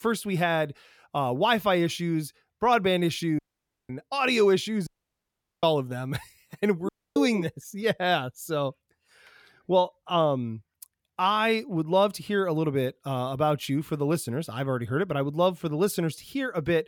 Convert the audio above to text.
we had uh Wi-Fi issues, broadband issues, then audio issues, conquered all of them and we're Woo-hoo. doing this, yeah. So well, um, I would love to hear a little bit uh, about you for the listeners. I've already heard it, but I would love for the listeners to hear a bit